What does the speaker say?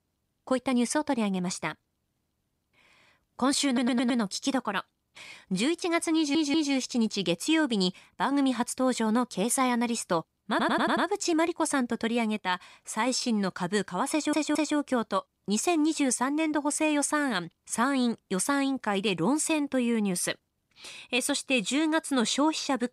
。こういったニュースを取り上げました。今週の聞きどころ。11月27日月曜日に番組初登場の経済アナリスト、マブチマリコさんと取り上げた最新の株・為替状況と2023年度補正予算案、参院予算委員会で論戦というニュースえ。そして10月の消費者物